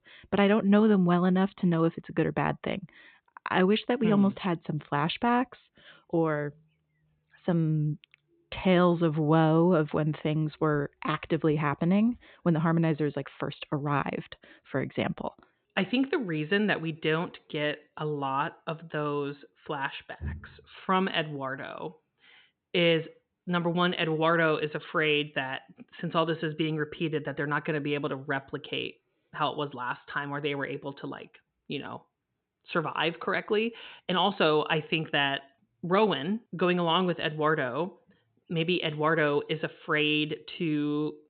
but i don't know them well enough to know if it's a good or bad thing i wish that we mm. almost had some flashbacks or some tales of woe of when things were actively happening when the harmonizers like first arrived for example i think the reason that we don't get a lot of those flashbacks from eduardo is Number 1 Eduardo is afraid that since all this is being repeated that they're not going to be able to replicate how it was last time where they were able to like, you know, survive correctly. And also, I think that Rowan going along with Eduardo, maybe Eduardo is afraid to